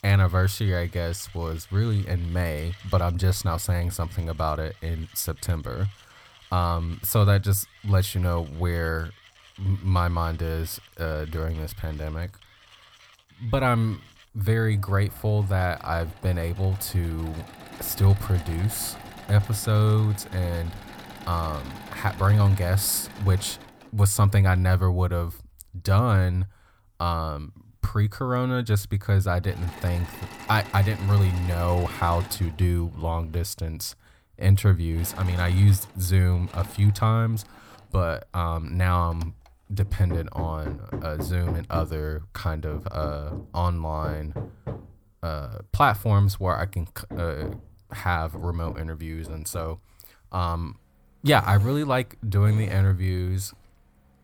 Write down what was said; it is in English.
Anniversary, I guess, was really in May, but I'm just now saying something about it in September. Um, so that just lets you know where m- my mind is uh, during this pandemic. But I'm very grateful that I've been able to still produce episodes and um, ha- bring on guests, which was something I never would have done. Um, Pre corona, just because I didn't think I, I didn't really know how to do long distance interviews. I mean, I used Zoom a few times, but um, now I'm dependent on uh, Zoom and other kind of uh, online uh, platforms where I can uh, have remote interviews. And so, um, yeah, I really like doing the interviews.